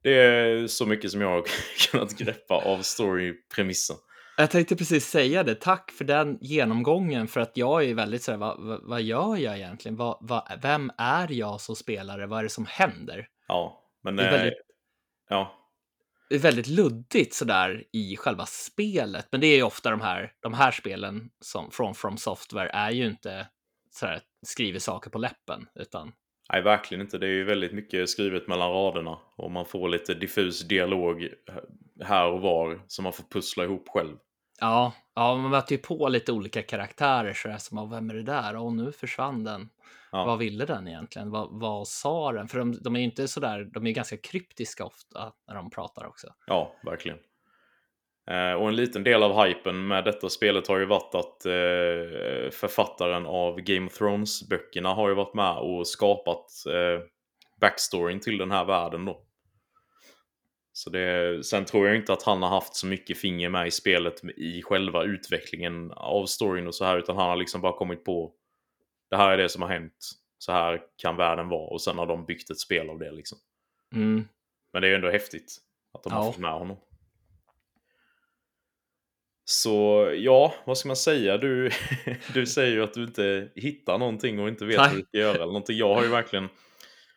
Det är så mycket som jag har kunnat greppa av storypremissen. Jag tänkte precis säga det, tack för den genomgången för att jag är väldigt så här, va, va, vad gör jag egentligen? Va, va, vem är jag som spelare? Vad är det som händer? Ja, men det är väldigt... ja är väldigt luddigt sådär i själva spelet, men det är ju ofta de här, de här spelen från From, From Software är ju inte att skriver saker på läppen utan Nej, verkligen inte. Det är ju väldigt mycket skrivet mellan raderna och man får lite diffus dialog här och var som man får pussla ihop själv Ja, ja man möter ju på lite olika karaktärer så det som, vem är det där? Och nu försvann den Ja. Vad ville den egentligen? Vad, vad sa den? För de, de är ju inte sådär, de är ju ganska kryptiska ofta när de pratar också. Ja, verkligen. Och en liten del av hypen med detta spelet har ju varit att författaren av Game of Thrones-böckerna har ju varit med och skapat backstoryn till den här världen då. Så det, sen tror jag inte att han har haft så mycket finger med i spelet i själva utvecklingen av storyn och så här, utan han har liksom bara kommit på det här är det som har hänt, så här kan världen vara och sen har de byggt ett spel av det liksom. Mm. Men det är ju ändå häftigt att de har ja. fått med honom. Så ja, vad ska man säga? Du, du säger ju att du inte hittar någonting och inte vet Nej. hur du ska göra. Jag har ju verkligen...